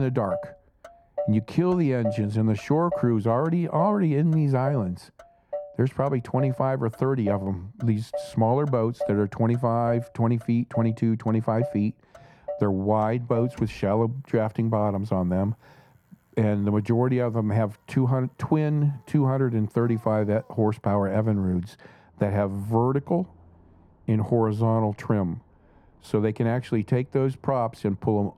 the dark and you kill the engines and the shore crews already already in these islands. there's probably 25 or 30 of them, these smaller boats that are 25, 20 feet, 22, 25 feet. They're wide boats with shallow drafting bottoms on them and the majority of them have 200, twin 235 horsepower Evanroods that have vertical and horizontal trim. So, they can actually take those props and pull them